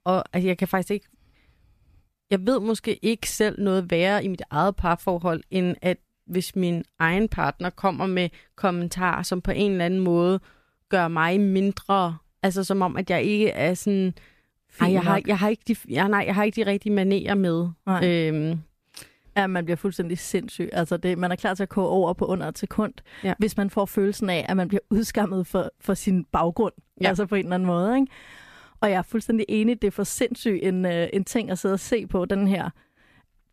og at jeg kan faktisk ikke, jeg ved måske ikke selv noget værre i mit eget parforhold, end at hvis min egen partner kommer med kommentarer, som på en eller anden måde gør mig mindre, altså som om, at jeg ikke er sådan, Ej, jeg har, jeg har ikke de, ja, nej, jeg har ikke de rigtige manerer med, nej. Øhm, at man bliver fuldstændig sindssyg. Altså, det, man er klar til at gå over på under et sekund, ja. hvis man får følelsen af, at man bliver udskammet for, for sin baggrund. Ja. Altså, på en eller anden måde, ikke? Og jeg er fuldstændig enig, det er for sindssyg en, en ting at sidde og se på den her